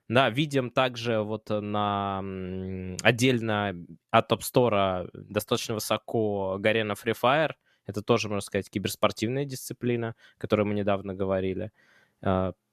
Да, видим также вот на отдельно от Топ Стора достаточно высоко Гарена Free Fire. Это тоже, можно сказать, киберспортивная дисциплина, о которой мы недавно говорили.